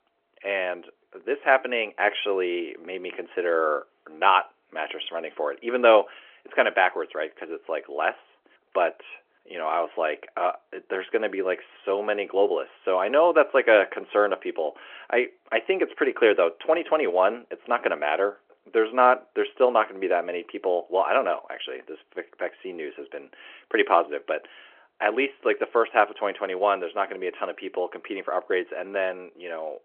And this happening actually made me consider not mattress running for it. Even though it's kind of backwards, right? Because it's like less. But you know i was like uh there's going to be like so many globalists so i know that's like a concern of people i i think it's pretty clear though 2021 it's not going to matter there's not there's still not going to be that many people well i don't know actually this v- vaccine news has been pretty positive but at least like the first half of 2021 there's not going to be a ton of people competing for upgrades and then you know